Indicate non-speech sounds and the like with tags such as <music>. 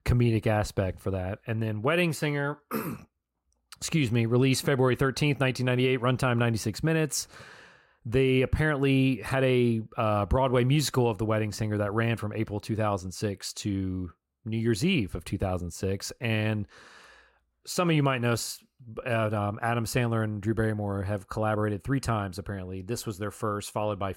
comedic aspect for that. And then, wedding singer. <clears throat> Excuse me, released February 13th, 1998, runtime 96 minutes. They apparently had a uh, Broadway musical of The Wedding Singer that ran from April 2006 to New Year's Eve of 2006 and some of you might know uh, um, Adam Sandler and Drew Barrymore have collaborated three times apparently. This was their first, followed by